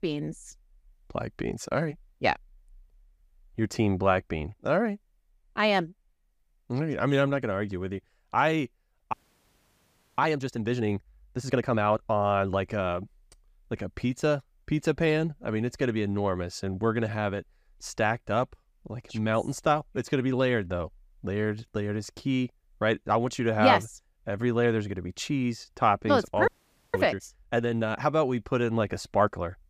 beans. Black beans. All right. Yeah. Your team black bean. All right. I am. I mean, I'm not going to argue with you. I. I am just envisioning this is gonna come out on like a like a pizza pizza pan. I mean it's gonna be enormous and we're gonna have it stacked up like Jeez. mountain style. It's gonna be layered though. Layered layered is key, right? I want you to have yes. every layer there's gonna be cheese, toppings oh, it's all perfect. the way through. And then uh, how about we put in like a sparkler